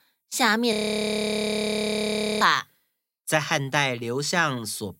，下面法。在汉代刘向所